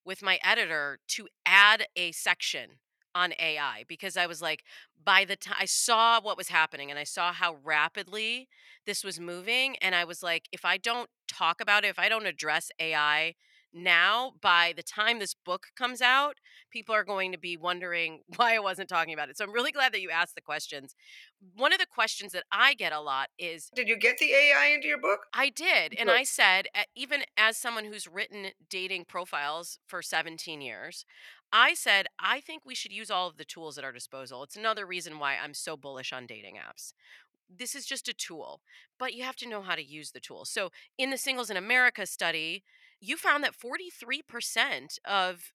with my editor to add a section On AI, because I was like, by the time I saw what was happening and I saw how rapidly this was moving. And I was like, if I don't talk about it, if I don't address AI now, by the time this book comes out, people are going to be wondering why I wasn't talking about it. So I'm really glad that you asked the questions. One of the questions that I get a lot is Did you get the AI into your book? I did. And I said, even as someone who's written dating profiles for 17 years, I said, I think we should use all of the tools at our disposal. It's another reason why I'm so bullish on dating apps. This is just a tool, but you have to know how to use the tool. So in the Singles in America study, you found that 43% of,